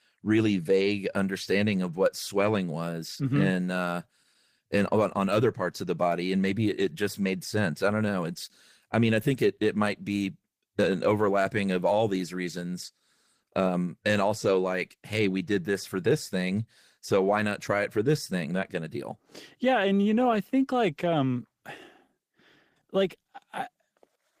really vague understanding of what swelling was and mm-hmm. in, and uh, in, on other parts of the body, and maybe it just made sense. I don't know. It's, I mean, I think it it might be. An overlapping of all these reasons, Um and also like, hey, we did this for this thing, so why not try it for this thing? That kind of deal. Yeah, and you know, I think like, um like